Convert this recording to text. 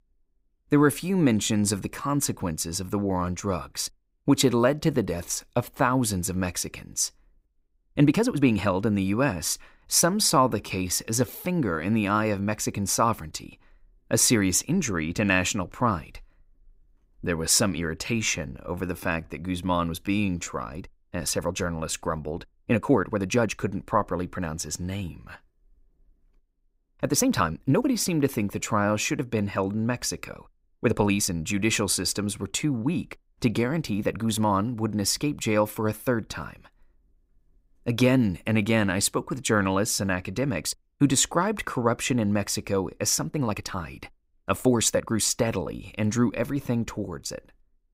There were few mentions of the consequences of the war on drugs, which had led to the deaths of thousands of Mexicans. And because it was being held in the U.S., some saw the case as a finger in the eye of Mexican sovereignty, a serious injury to national pride. There was some irritation over the fact that Guzman was being tried, as several journalists grumbled. In a court where the judge couldn't properly pronounce his name. At the same time, nobody seemed to think the trial should have been held in Mexico, where the police and judicial systems were too weak to guarantee that Guzman wouldn't escape jail for a third time. Again and again, I spoke with journalists and academics who described corruption in Mexico as something like a tide, a force that grew steadily and drew everything towards it.